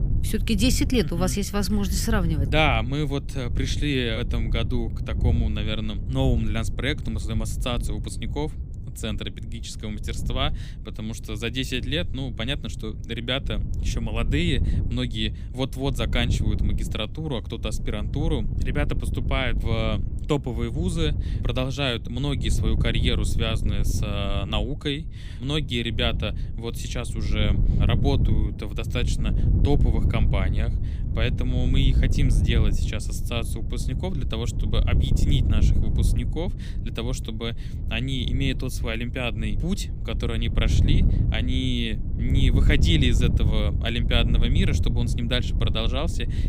Все-таки 10 лет. Mm-hmm. У вас есть возможность сравнивать. Да, мы вот пришли в этом году к такому, наверное, новому для нас проекту. Мы создаем ассоциацию выпускников Центра педагогического мастерства, потому что за 10 лет, ну, понятно, что ребята еще молодые, многие вот-вот заканчивают магистратуру, а кто-то аспирантуру. Ребята поступают в топовые вузы, продолжают многие свою карьеру, связанную с наукой. Многие ребята вот сейчас уже работают в достаточно топовых компаниях. Поэтому мы и хотим сделать сейчас ассоциацию выпускников для того, чтобы объединить наших выпускников, для того, чтобы они, имея тот свой олимпиадный путь, который они прошли, они не выходили из этого олимпиадного мира, чтобы он с ним дальше продолжался,